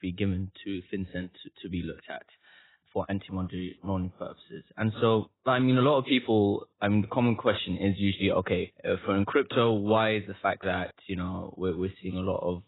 be given to FinCEN to, to be looked at for anti-money laundering purposes and so i mean a lot of people i mean the common question is usually okay for in crypto why is the fact that you know we're, we're seeing a lot of